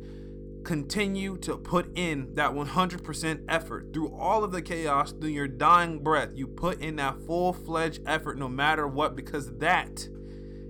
continue to put in that 100% effort through all of the chaos through your dying breath you put in that full-fledged effort no matter what because that